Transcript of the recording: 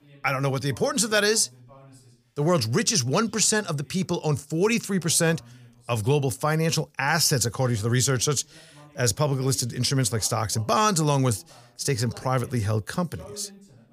I don't know what the importance of that is. The world's richest 1% of the people own 43% of global financial assets, according to the research, such as publicly listed instruments like stocks and bonds, along with stakes in privately held companies.